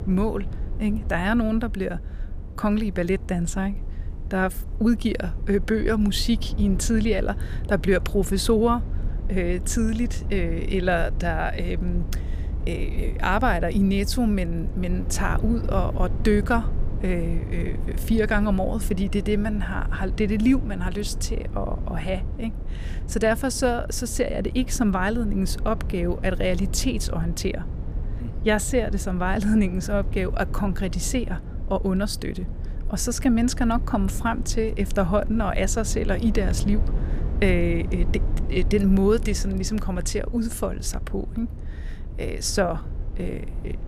mål. Ikke? Der er nogen, der bliver kongelige balletdansere, der udgiver øh, bøger musik i en tidlig alder, der bliver professorer øh, tidligt, øh, eller der øh, øh, arbejder i netto, men, men tager ud og, og dykker øh, øh, fire gange om året, fordi det er det, man har, det er det liv, man har lyst til at, at have. Ikke? Så derfor så, så ser jeg det ikke som vejledningens opgave at realitetsorientere. Mm. Jeg ser det som vejledningens opgave at konkretisere og understøtte. Og så skal mennesker nok komme frem til efterhånden og af sig selv og i deres liv, øh, de, de, de, den måde, det ligesom kommer til at udfolde sig på. Ikke? Øh, så